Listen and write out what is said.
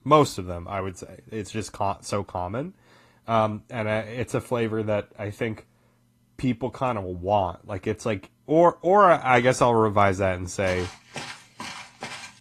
most of them i would say it's just con- so common um, and I, it's a flavor that i think people kind of want like it's like or or i guess i'll revise that and say